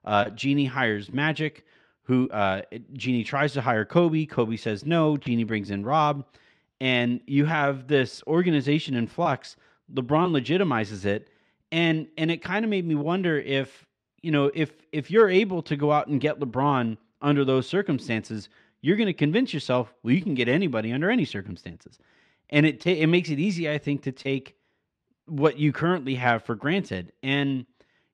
Genie uh, hires Magic. Who Genie uh, tries to hire Kobe. Kobe says no. Jeannie brings in Rob, and you have this organization in flux. LeBron legitimizes it, and and it kind of made me wonder if you know if if you're able to go out and get LeBron under those circumstances. You're going to convince yourself, well, you can get anybody under any circumstances, and it ta- it makes it easy, I think, to take what you currently have for granted. And